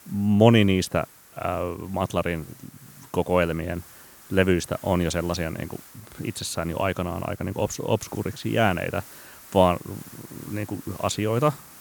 moni niistä... Ää, Matlarin kokoelmien levyistä on jo sellaisia niin kuin, itsessään jo aikanaan aika niin obs, obskuuriksi jääneitä, vaan niin kuin, asioita,